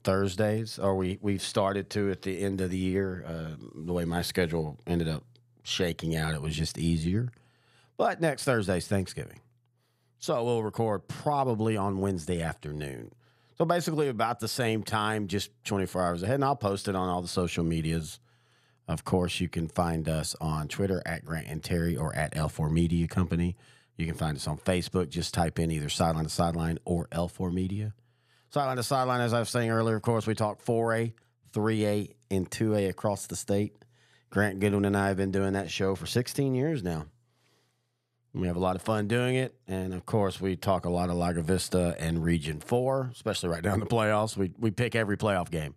thursdays or we, we've started to at the end of the year uh, the way my schedule ended up shaking out it was just easier but next thursday's thanksgiving so, we'll record probably on Wednesday afternoon. So, basically, about the same time, just 24 hours ahead, and I'll post it on all the social medias. Of course, you can find us on Twitter at Grant and Terry or at L4 Media Company. You can find us on Facebook. Just type in either Sideline to Sideline or L4 Media. Sideline to Sideline, as I was saying earlier, of course, we talk 4A, 3A, and 2A across the state. Grant Goodwin and I have been doing that show for 16 years now. We have a lot of fun doing it. and of course, we talk a lot of Laga Vista and Region Four, especially right down in the playoffs. We, we pick every playoff game.